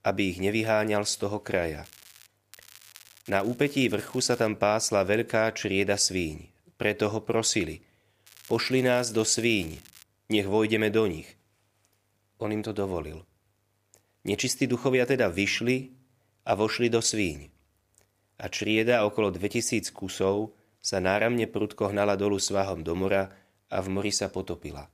aby ich nevyháňal z toho kraja. Na úpetí vrchu sa tam pásla veľká črieda svíň, preto ho prosili: Pošli nás do svíň, nech vojdeme do nich. On im to dovolil. Nečistí duchovia teda vyšli a vošli do svíň. A črieda okolo 2000 kusov sa náramne prudko hnala dolu svahom do mora a v mori sa potopila.